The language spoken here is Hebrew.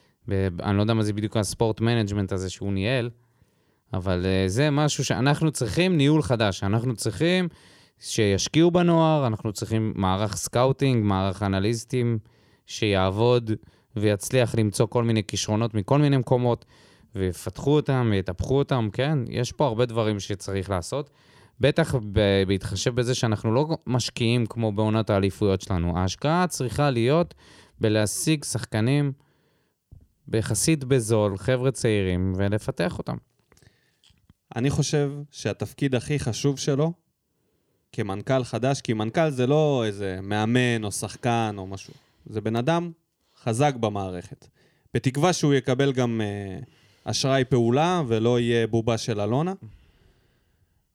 ב אני לא יודע מה זה בדיוק הספורט מנג'מנט הזה שהוא ניהל, אבל זה משהו שאנחנו צריכים ניהול חדש, אנחנו צריכים שישקיעו בנוער, אנחנו צריכים מערך סקאוטינג, מערך אנליסטים שיעבוד. ויצליח למצוא כל מיני כישרונות מכל מיני מקומות, ויפתחו אותם, ויתפחו אותם, כן? יש פה הרבה דברים שצריך לעשות, בטח בהתחשב בזה שאנחנו לא משקיעים כמו בעונות האליפויות שלנו. ההשקעה צריכה להיות בלהשיג שחקנים ביחסית בזול, חבר'ה צעירים, ולפתח אותם. אני חושב שהתפקיד הכי חשוב שלו, כמנכ"ל חדש, כי מנכ"ל זה לא איזה מאמן או שחקן או משהו, זה בן אדם. חזק במערכת, בתקווה שהוא יקבל גם אה, אשראי פעולה ולא יהיה בובה של אלונה. Mm.